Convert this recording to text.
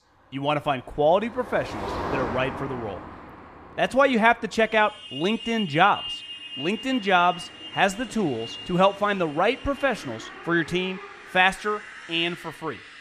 you want to find quality professionals that are right for the role. That's why you have to check out LinkedIn Jobs. LinkedIn Jobs has the tools to help find the right professionals for your team faster and for free.